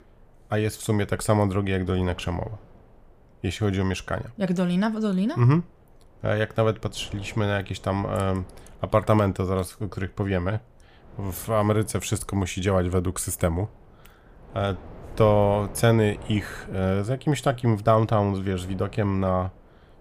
A jest w sumie tak samo drogie jak Dolina Krzemowa. Jeśli chodzi o mieszkania, jak dolina, dolina? Mhm. jak nawet patrzyliśmy na jakieś tam apartamenty zaraz, o których powiemy, w Ameryce wszystko musi działać według systemu, to ceny ich z jakimś takim w downtown, wiesz, widokiem na